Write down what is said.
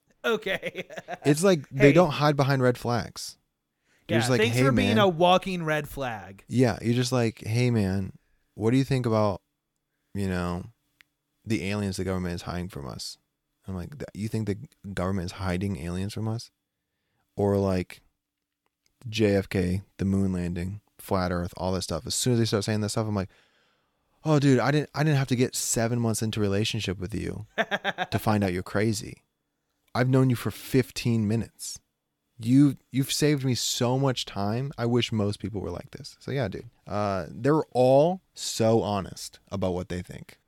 Okay. it's like they hey. don't hide behind red flags. Yeah. You're like, thanks hey, for man. being a walking red flag. Yeah. You're just like, hey, man. What do you think about, you know, the aliens the government is hiding from us? I'm like, you think the government is hiding aliens from us, or like, JFK, the moon landing, flat Earth, all that stuff? As soon as they start saying that stuff, I'm like, oh, dude, I didn't, I didn't have to get seven months into relationship with you to find out you're crazy. I've known you for fifteen minutes. You you've saved me so much time. I wish most people were like this. So yeah, dude. Uh they're all so honest about what they think.